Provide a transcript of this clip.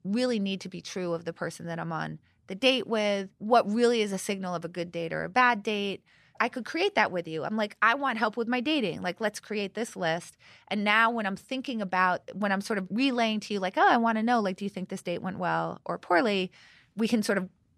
really need to be true of the person that I'm on the date with? What really is a signal of a good date or a bad date? I could create that with you. I'm like, I want help with my dating. Like, let's create this list. And now when I'm thinking about when I'm sort of relaying to you like, "Oh, I want to know like do you think this date went well or poorly?" We can sort of